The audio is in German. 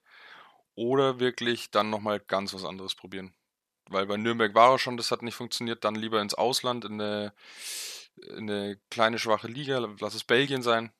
oder wirklich dann nochmal ganz was anderes probieren. Weil bei Nürnberg war er schon, das hat nicht funktioniert, dann lieber ins Ausland, in eine, in eine kleine schwache Liga, lass es Belgien sein.